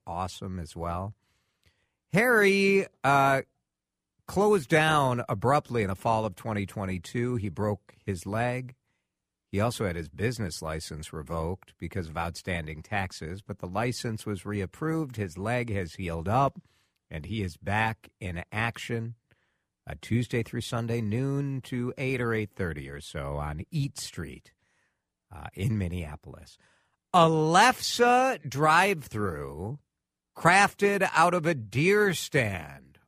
awesome as well. Harry, uh, closed down abruptly in the fall of 2022 he broke his leg he also had his business license revoked because of outstanding taxes but the license was reapproved his leg has healed up and he is back in action. a tuesday through sunday noon to eight or eight thirty or so on eat street uh, in minneapolis a lefsa drive-thru crafted out of a deer stand.